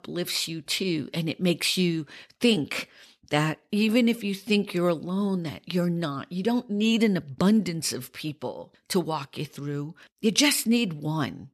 you too. And it makes you think that even if you think you're alone, that you're not, you don't need an abundance of people to walk you through. You just need one.